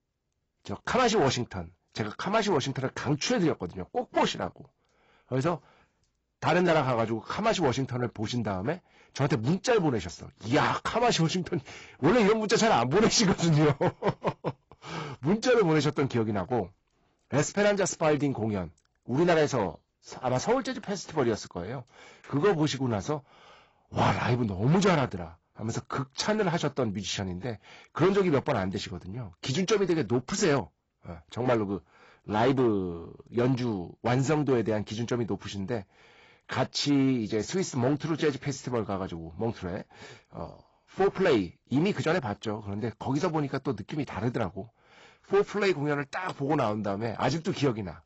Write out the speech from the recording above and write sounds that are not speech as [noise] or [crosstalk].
저 카마시 워싱턴 제가 카마시 워싱턴을 강추해 드렸거든요 꼭 보시라고 그래서 다른 나라 가가지고 카마시 워싱턴을 보신 다음에 저한테 문자를 보내셨어이야 카마시 워싱턴 원래 이런 문자 잘안 보내시거든요 [laughs] 문자를 보내셨던 기억이 나고 에스페란자 스파일딩 공연 우리나라에서 아마 서울 재즈 페스티벌이었을 거예요 그거 보시고 나서 와 라이브 너무 잘하더라 하면서 극찬을 하셨던 뮤지션인데 그런 적이 몇번안 되시거든요. 기준점이 되게 높으세요. 정말로 그 라이브 연주 완성도에 대한 기준점이 높으신데 같이 이제 스위스 몽트로 재즈 페스티벌 가가지고 몽트로에어 p 플레이 이미 그전에 봤죠. 그런데 거기서 보니까 또 느낌이 다르더라고. 4 플레이 공연을 딱 보고 나온 다음에 아직도 기억이 나.